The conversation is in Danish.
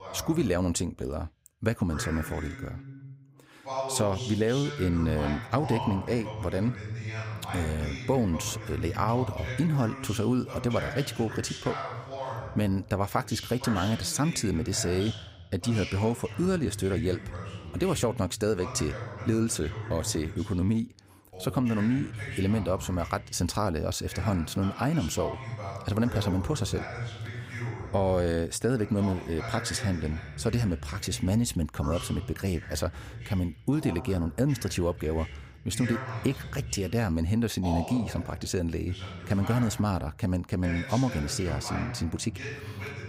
skulle vi lave nogle ting bedre, hvad kunne man så med fordel gøre? Så vi lavede en afdækning af, hvordan bogens layout og indhold tog sig ud, og det var der rigtig god kritik på, men der var faktisk rigtig mange, der samtidig med det sagde, at de havde behov for yderligere støtte og hjælp, og det var sjovt nok stadigvæk til ledelse og til økonomi. Så kom der nogle nye elementer op, som er ret centrale også efterhånden. Sådan noget med egenomsorg. Altså, hvordan passer man på sig selv? Og øh, stadigvæk noget med øh, praksishandlen. Så er det her med praksismanagement kommet op som et begreb. Altså, kan man uddelegere nogle administrative opgaver, hvis nu det ikke rigtigt er der, men henter sin energi som praktiserende læge? Kan man gøre noget smartere? Kan man, kan man omorganisere sin, sin butik?